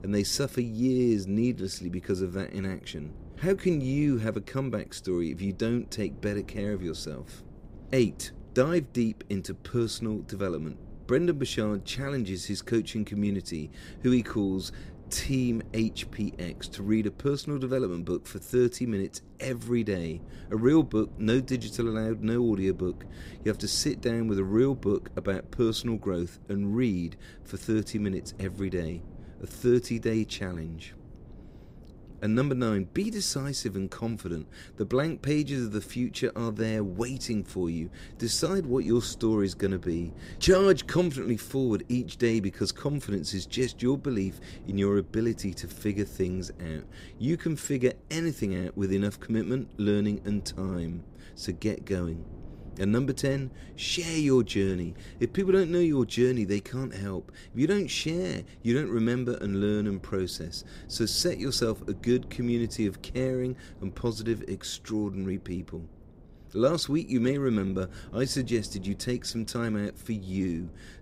and they suffer years needlessly because of that inaction. How can you have a comeback story if you don't take better care of yourself? Eight, Dive deep into personal development. Brendan Bouchard challenges his coaching community, who he calls Team HPX, to read a personal development book for thirty minutes every day. A real book, no digital allowed, no audiobook. You have to sit down with a real book about personal growth and read for thirty minutes every day. A thirty day challenge. And number nine, be decisive and confident. The blank pages of the future are there waiting for you. Decide what your story is going to be. Charge confidently forward each day because confidence is just your belief in your ability to figure things out. You can figure anything out with enough commitment, learning, and time. So get going. And number 10, share your journey. If people don't know your journey, they can't help. If you don't share, you don't remember and learn and process. So set yourself a good community of caring and positive, extraordinary people. Last week, you may remember, I suggested you take some time out for you.